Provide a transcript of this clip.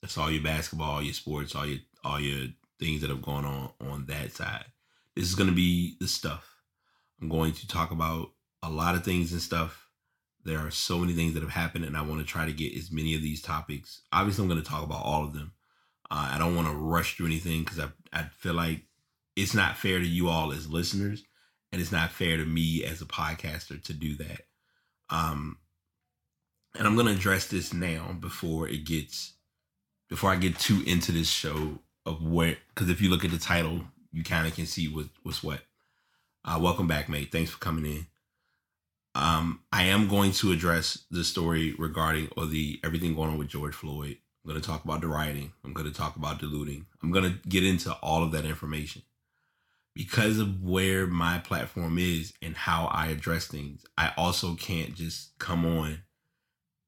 all your basketball all your sports all your all your things that have gone on on that side this is going to be the stuff i'm going to talk about a lot of things and stuff there are so many things that have happened and i want to try to get as many of these topics obviously i'm going to talk about all of them uh, i don't want to rush through anything because I, I feel like it's not fair to you all as listeners and it's not fair to me as a podcaster to do that. Um, and I'm gonna address this now before it gets before I get too into this show of where because if you look at the title, you kind of can see what what's what. Uh, welcome back, mate. Thanks for coming in. Um, I am going to address the story regarding or the everything going on with George Floyd. I'm gonna talk about the writing, I'm gonna talk about diluting. I'm gonna get into all of that information. Because of where my platform is and how I address things, I also can't just come on